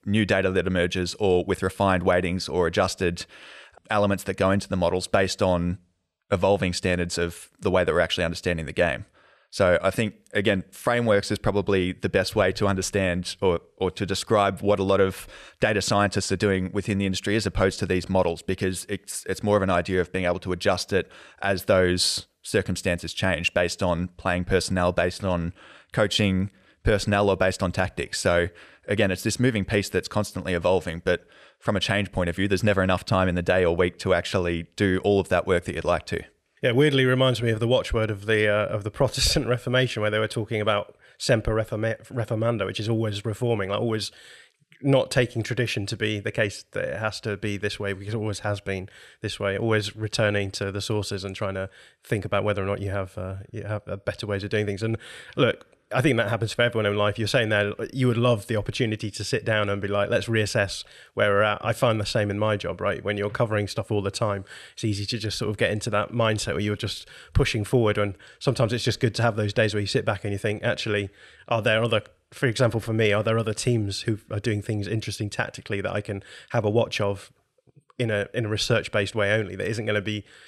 new data that emerges or with refined weightings or adjusted elements that go into the models based on evolving standards of the way that we're actually understanding the game. So, I think, again, frameworks is probably the best way to understand or, or to describe what a lot of data scientists are doing within the industry as opposed to these models, because it's, it's more of an idea of being able to adjust it as those circumstances change based on playing personnel, based on coaching personnel, or based on tactics. So, again, it's this moving piece that's constantly evolving. But from a change point of view, there's never enough time in the day or week to actually do all of that work that you'd like to. Yeah, weirdly reminds me of the watchword of the uh, of the protestant reformation where they were talking about semper reforma- reformanda which is always reforming like always not taking tradition to be the case that it has to be this way because it always has been this way always returning to the sources and trying to think about whether or not you have, uh, you have better ways of doing things and look I think that happens for everyone in life. You're saying that you would love the opportunity to sit down and be like, let's reassess where we're at. I find the same in my job, right? When you're covering stuff all the time, it's easy to just sort of get into that mindset where you're just pushing forward. And sometimes it's just good to have those days where you sit back and you think, actually, are there other, for example, for me, are there other teams who are doing things interesting tactically that I can have a watch of? In a, in a research-based way only that isn't going to be,